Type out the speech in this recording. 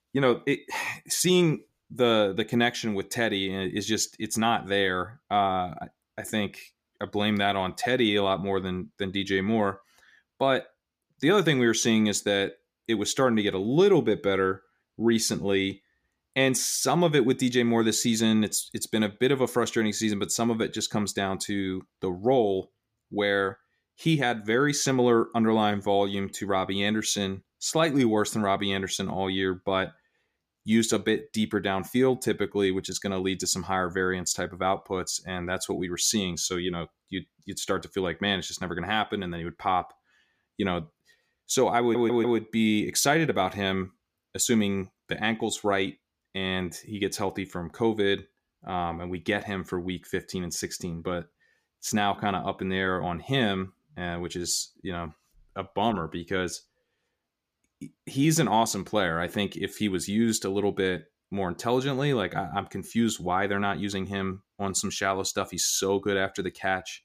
you know, it, seeing the the connection with Teddy is just it's not there. Uh, I, I think. I blame that on Teddy a lot more than than DJ Moore. But the other thing we were seeing is that it was starting to get a little bit better recently. And some of it with DJ Moore this season, it's it's been a bit of a frustrating season, but some of it just comes down to the role where he had very similar underlying volume to Robbie Anderson, slightly worse than Robbie Anderson all year, but Used a bit deeper downfield, typically, which is going to lead to some higher variance type of outputs. And that's what we were seeing. So, you know, you'd, you'd start to feel like, man, it's just never going to happen. And then he would pop, you know. So I would be excited about him, assuming the ankle's right and he gets healthy from COVID um, and we get him for week 15 and 16. But it's now kind of up in there on him, uh, which is, you know, a bummer because he's an awesome player i think if he was used a little bit more intelligently like I, i'm confused why they're not using him on some shallow stuff he's so good after the catch